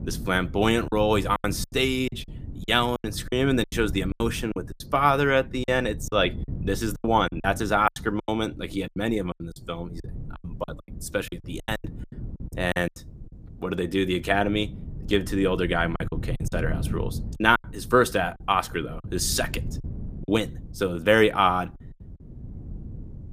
This flamboyant role. He's on stage yelling and screaming. Then he shows the emotion with his father at the end. It's like... This is the one. That's his Oscar moment. Like he had many of them in this film, um, but like especially at the end. And what do they do? The Academy give it to the older guy, Michael Caine. Cider House Rules. Not his first at Oscar though. His second win. So it's very odd.